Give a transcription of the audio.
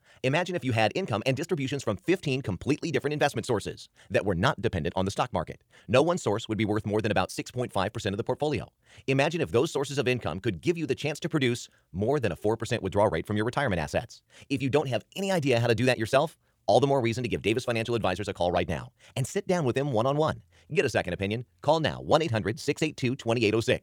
Imagine if you had income and distributions from 15 completely different investment sources that were not dependent on the stock market. No one source would be worth more than about 6.5% of the portfolio. Imagine if those sources of income could give you the chance to produce more than a 4% withdrawal rate from your retirement assets. If you don't have any idea how to do that yourself, all the more reason to give Davis Financial Advisors a call right now and sit down with them one on one. Get a second opinion? Call now 1 800 682